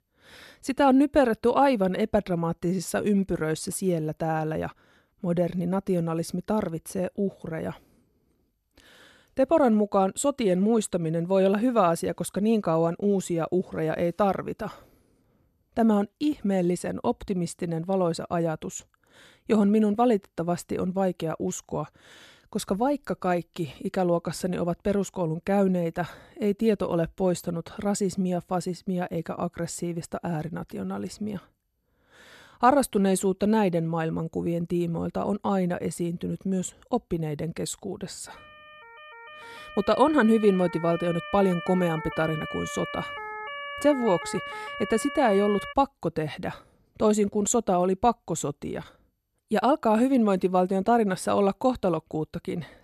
sitä on nyperretty aivan epädramaattisissa ympyröissä siellä täällä ja moderni nationalismi tarvitsee uhreja. Teporan mukaan sotien muistaminen voi olla hyvä asia, koska niin kauan uusia uhreja ei tarvita. Tämä on ihmeellisen optimistinen, valoisa ajatus, johon minun valitettavasti on vaikea uskoa. Koska vaikka kaikki ikäluokassani ovat peruskoulun käyneitä, ei tieto ole poistanut rasismia, fasismia eikä aggressiivista äärinationalismia. Harrastuneisuutta näiden maailmankuvien tiimoilta on aina esiintynyt myös oppineiden keskuudessa. Mutta onhan hyvinvointivaltio nyt paljon komeampi tarina kuin sota. Sen vuoksi, että sitä ei ollut pakko tehdä, toisin kuin sota oli pakkosotia. Ja alkaa hyvinvointivaltion tarinassa olla kohtalokkuuttakin,